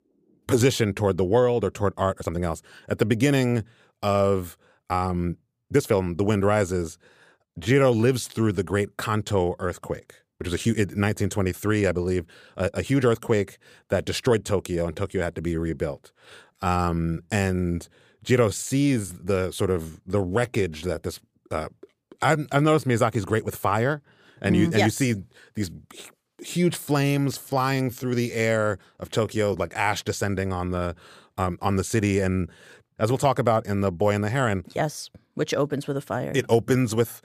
position toward the world or toward art or something else at the beginning of um, this film the wind rises Jiro lives through the great kanto earthquake which was a huge in 1923 i believe a-, a huge earthquake that destroyed tokyo and tokyo had to be rebuilt um, and Jiro sees the sort of the wreckage that this. Uh, I, I noticed Miyazaki is great with fire, and you mm, and yes. you see these huge flames flying through the air of Tokyo, like ash descending on the um, on the city. And as we'll talk about in the Boy and the Heron, yes, which opens with a fire. It opens with